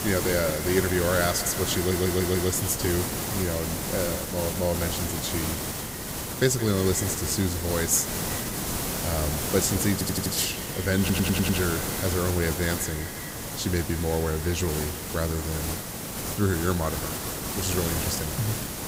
you know, the uh, the interviewer asks what she listens to. You know, uh, Moa Mo mentions that she basically only listens to Sue's voice. Um, but since each Avenger has her own way of dancing, she may be more aware of visually rather than through her ear monitor, which is really interesting.